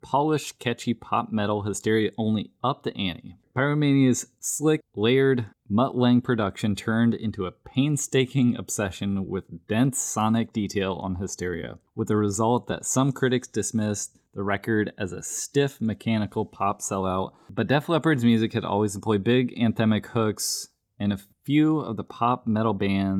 polished, catchy pop metal hysteria only up to ante. Pyromania's slick, layered, mutt lang production turned into a painstaking obsession with dense sonic detail on hysteria, with the result that some critics dismissed the record as a stiff, mechanical pop sellout. But Def Leppard's music had always employed big anthemic hooks. And a few of the pop metal